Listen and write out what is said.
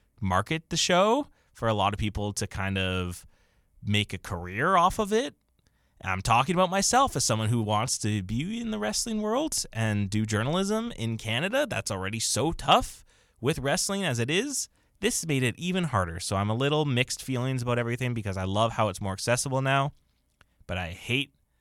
market the show, for a lot of people to kind of make a career off of it. And I'm talking about myself as someone who wants to be in the wrestling world and do journalism in Canada. That's already so tough with wrestling as it is. This made it even harder. So I'm a little mixed feelings about everything because I love how it's more accessible now, but I hate